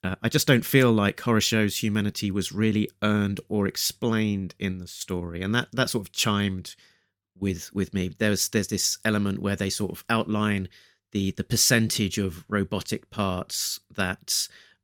Uh, I just don't feel like Horror show's humanity was really earned or explained in the story and that, that sort of chimed with with me there's there's this element where they sort of outline the, the percentage of robotic parts that